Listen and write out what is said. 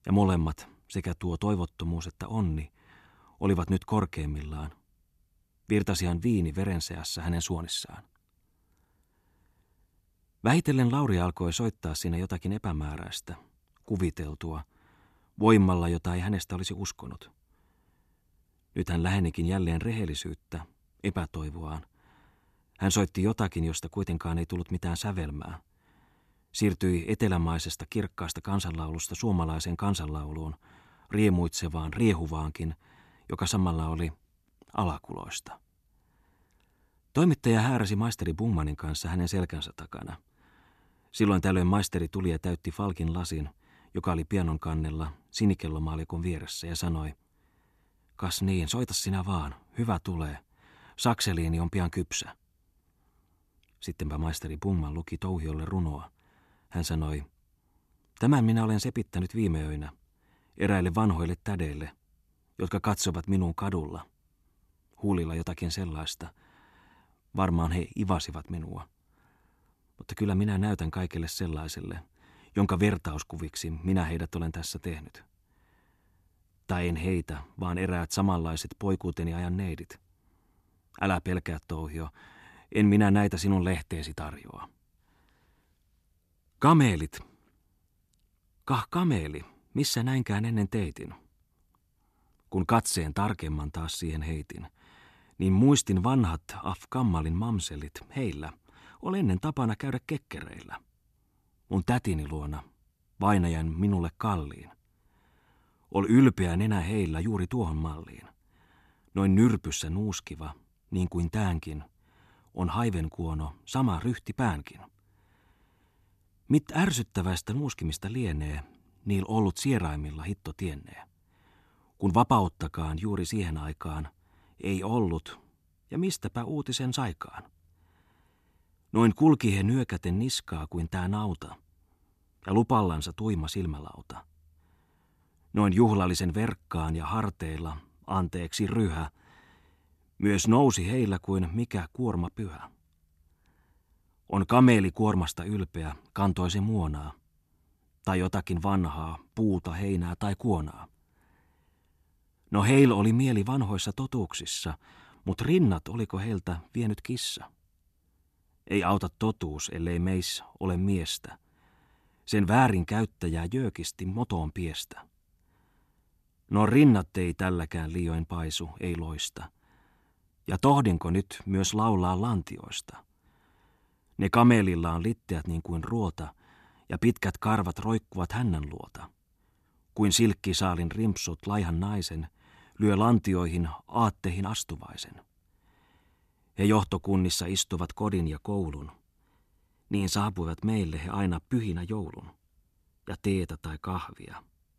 Ja molemmat, sekä tuo toivottomuus että onni, olivat nyt korkeimmillaan. Virtasihan viini verenseässä hänen suonissaan. Vähitellen Lauri alkoi soittaa siinä jotakin epämääräistä, kuviteltua, voimalla, jota ei hänestä olisi uskonut. Nyt hän lähenikin jälleen rehellisyyttä, epätoivoaan. Hän soitti jotakin, josta kuitenkaan ei tullut mitään sävelmää. Siirtyi etelämaisesta, kirkkaasta kansanlaulusta suomalaiseen kansanlauluun, riemuitsevaan, riehuvaankin, joka samalla oli alakuloista. Toimittaja hääräsi maisteri Bungmanin kanssa hänen selkänsä takana. Silloin tällöin maisteri tuli ja täytti Falkin lasin, joka oli pianon kannella sinikellomaalikon vieressä, ja sanoi, kas niin, soita sinä vaan, hyvä tulee, sakseliini on pian kypsä. Sittenpä maisteri Bungman luki touhiolle runoa. Hän sanoi, tämän minä olen sepittänyt viimeöinä eräille vanhoille tädeille, jotka katsovat minun kadulla, huulilla jotakin sellaista, varmaan he ivasivat minua. Mutta kyllä minä näytän kaikille sellaiselle, jonka vertauskuviksi minä heidät olen tässä tehnyt. Tai en heitä, vaan eräät samanlaiset poikuuteni ajan neidit. Älä pelkää, touhio, en minä näitä sinun lehteesi tarjoa. Kameelit! Kah kameeli, missä näinkään ennen teitin? Kun katseen tarkemman taas siihen heitin, niin muistin vanhat afkammalin mamselit heillä oli ennen tapana käydä kekkereillä. Mun tätini luona, vainajan minulle kalliin. Ol ylpeä nenä heillä juuri tuohon malliin. Noin nyrpyssä nuuskiva, niin kuin täänkin, on haivenkuono sama ryhti päänkin. Mit ärsyttävästä nuuskimista lienee, niil ollut sieraimilla hitto tiennee. Kun vapauttakaan juuri siihen aikaan, ei ollut, ja mistäpä uutisen saikaan. Noin kulki he nyökäten niskaa kuin tää nauta, ja lupallansa tuima silmälauta. Noin juhlallisen verkkaan ja harteilla, anteeksi ryhä, myös nousi heillä kuin mikä kuorma pyhä. On kameeli kuormasta ylpeä, kantoi se muonaa, tai jotakin vanhaa, puuta, heinää tai kuonaa. No heillä oli mieli vanhoissa totuuksissa, mutta rinnat oliko heiltä vienyt kissa. Ei auta totuus, ellei meis ole miestä. Sen väärin käyttäjää jökisti motoon piestä. No rinnat ei tälläkään liioin paisu, ei loista. Ja tohdinko nyt myös laulaa lantioista? Ne kamelilla on litteät niin kuin ruota, ja pitkät karvat roikkuvat hännän luota. Kuin silkkisaalin rimpsut laihan naisen, lyö lantioihin aatteihin astuvaisen. He johtokunnissa istuvat kodin ja koulun. Niin saapuivat meille he aina pyhinä joulun. Ja teetä tai kahvia,